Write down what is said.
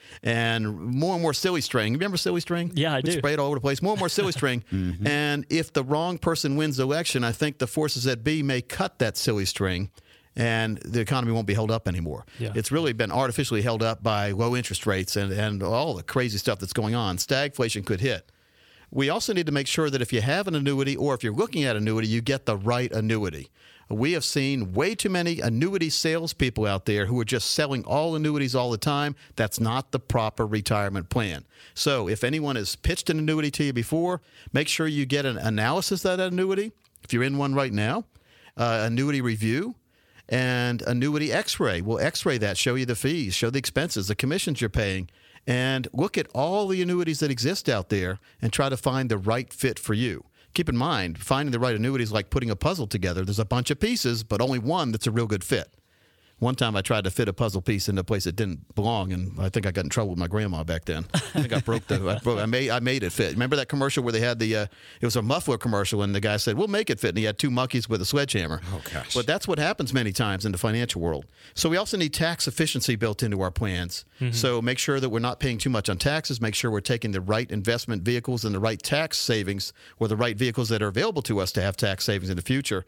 and more and more silly string. You remember silly string? Yeah, I we do. Spray it all over the place. More and more silly string. Mm-hmm. And if the wrong person wins the election, I think the forces at be may cut that silly string, and the economy won't be held up anymore. Yeah. It's really yeah. been artificially held up by low interest rates and and all the crazy stuff that's going on. Stagflation could hit. We also need to make sure that if you have an annuity or if you're looking at annuity, you get the right annuity. We have seen way too many annuity salespeople out there who are just selling all annuities all the time. That's not the proper retirement plan. So, if anyone has pitched an annuity to you before, make sure you get an analysis of that annuity. If you're in one right now, uh, annuity review and annuity X-ray. We'll X-ray that, show you the fees, show the expenses, the commissions you're paying, and look at all the annuities that exist out there and try to find the right fit for you. Keep in mind, finding the right annuity is like putting a puzzle together. There's a bunch of pieces, but only one that's a real good fit. One time I tried to fit a puzzle piece into a place that didn't belong, and I think I got in trouble with my grandma back then. I think I broke the I – I, I made it fit. Remember that commercial where they had the uh, – it was a muffler commercial, and the guy said, we'll make it fit. And he had two monkeys with a sledgehammer. Oh, But well, that's what happens many times in the financial world. So, we also need tax efficiency built into our plans. Mm-hmm. So, make sure that we're not paying too much on taxes. Make sure we're taking the right investment vehicles and the right tax savings or the right vehicles that are available to us to have tax savings in the future.